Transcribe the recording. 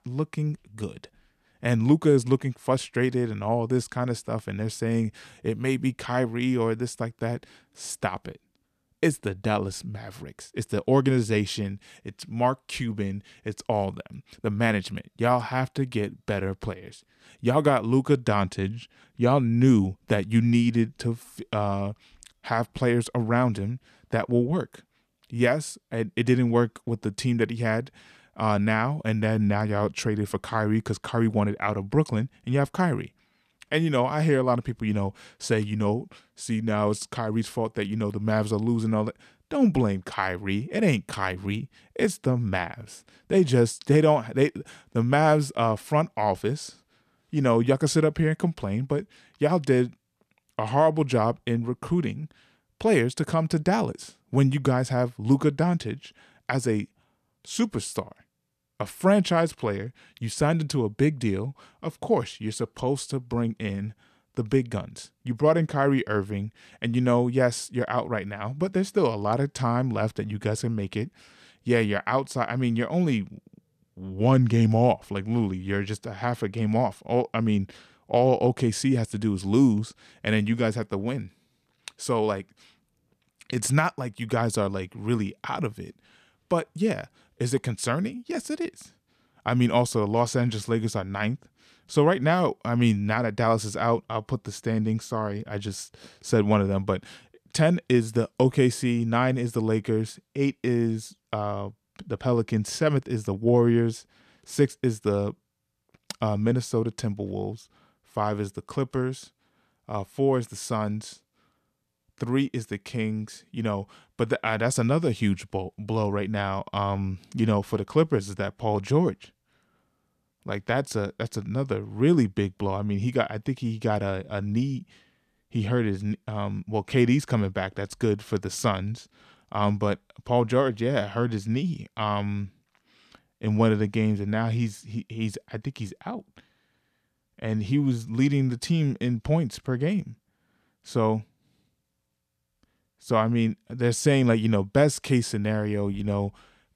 looking good. And Luca is looking frustrated, and all this kind of stuff. And they're saying it may be Kyrie or this like that. Stop it! It's the Dallas Mavericks. It's the organization. It's Mark Cuban. It's all them. The management. Y'all have to get better players. Y'all got Luca Dantage. Y'all knew that you needed to. Uh, have players around him that will work. Yes, it didn't work with the team that he had. Uh, now and then, now y'all traded for Kyrie because Kyrie wanted out of Brooklyn, and you have Kyrie. And you know, I hear a lot of people, you know, say, you know, see, now it's Kyrie's fault that you know the Mavs are losing all that. Don't blame Kyrie. It ain't Kyrie. It's the Mavs. They just they don't they the Mavs uh, front office. You know, y'all can sit up here and complain, but y'all did a horrible job in recruiting players to come to Dallas when you guys have Luka Doncic as a superstar, a franchise player, you signed into a big deal. Of course you're supposed to bring in the big guns. You brought in Kyrie Irving and you know, yes, you're out right now, but there's still a lot of time left that you guys can make it. Yeah, you're outside I mean, you're only one game off. Like literally you're just a half a game off. Oh I mean all OKC has to do is lose, and then you guys have to win. So, like, it's not like you guys are like really out of it. But yeah, is it concerning? Yes, it is. I mean, also the Los Angeles Lakers are ninth. So right now, I mean, now that Dallas is out, I'll put the standings. Sorry, I just said one of them. But ten is the OKC, nine is the Lakers, eight is uh, the Pelicans, seventh is the Warriors, sixth is the uh, Minnesota Timberwolves. Five is the Clippers, uh, four is the Suns, three is the Kings. You know, but the, uh, that's another huge bull, blow right now. Um, you know, for the Clippers is that Paul George. Like that's a that's another really big blow. I mean, he got. I think he got a, a knee. He hurt his knee. Um, well, KD's coming back. That's good for the Suns. Um, but Paul George, yeah, hurt his knee um, in one of the games, and now he's he, he's. I think he's out and he was leading the team in points per game. So so I mean they're saying like you know best case scenario, you know,